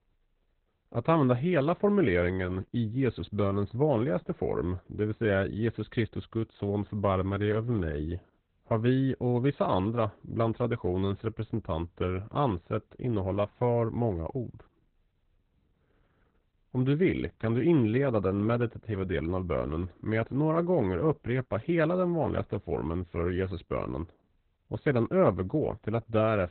Att använda hela formuleringen i Jesusbönens vanligaste form, det vill säga Jesus Kristus Guds son förbarma dig över mig, har vi och vissa andra bland traditionens representanter ansett innehålla för många ord. Om du vill kan du inleda den meditativa delen av bönen med att några gånger upprepa hela den vanligaste formen för Jesusbönen och sedan övergå till att